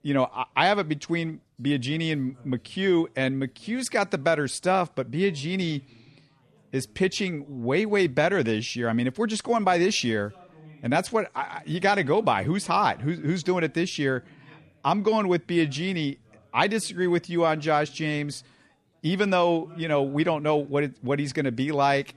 you know, I have it between Biagini and McHugh, and McHugh's got the better stuff, but Biagini is pitching way, way better this year. I mean, if we're just going by this year, and that's what you got to go by who's hot, Who's, who's doing it this year. I'm going with Biagini. I disagree with you on Josh James. Even though you know we don't know what it, what he's going to be like,